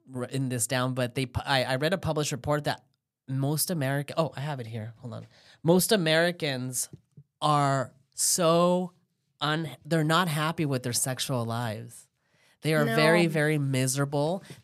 written this down, but they I, I read a published report that most Americans, oh, I have it here, hold on. Most Americans are so, un, they're not happy with their sexual lives. They are no. very, very miserable.